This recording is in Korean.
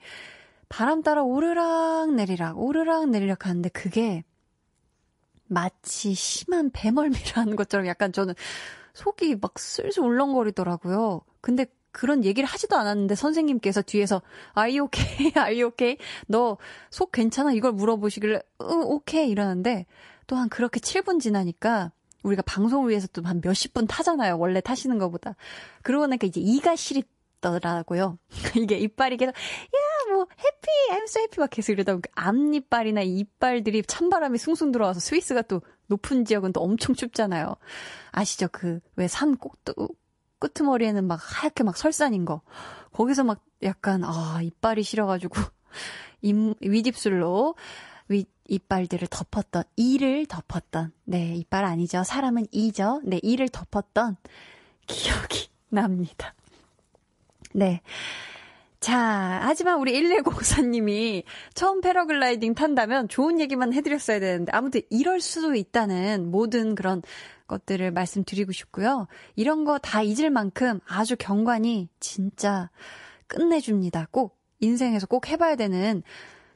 바람 따라 오르락 내리락 오르락 내리락 하는데 그게 마치 심한 배멀미라는 것처럼 약간 저는 속이 막 슬슬 울렁거리더라고요. 근데 그런 얘기를 하지도 않았는데 선생님께서 뒤에서 아이오케이 아이오케이 너속 괜찮아 이걸 물어보시길 래 응, 오케이 okay. 이러는데 또한 그렇게 7분 지나니까 우리가 방송을 위해서 또한몇십번 타잖아요 원래 타시는 것보다 그러고 나니까 이제 이가 시리더라고요 이게 이빨이 계속 야뭐 해피 I'm so happy 막 계속 이러다 보니까 앞 이빨이나 이빨들이 찬 바람이 숭숭 들어와서 스위스가 또 높은 지역은 또 엄청 춥잖아요. 아시죠? 그, 왜산 꼭두, 끝머리에는 막 하얗게 막 설산인 거. 거기서 막 약간, 아, 이빨이 싫어가지고 윗입술로 윗, 이빨들을 덮었던, 이를 덮었던, 네, 이빨 아니죠. 사람은 이죠. 네, 이를 덮었던 기억이 납니다. 네. 자, 하지만 우리 1454님이 처음 패러글라이딩 탄다면 좋은 얘기만 해드렸어야 되는데 아무튼 이럴 수도 있다는 모든 그런 것들을 말씀드리고 싶고요. 이런 거다 잊을 만큼 아주 경관이 진짜 끝내줍니다. 꼭 인생에서 꼭 해봐야 되는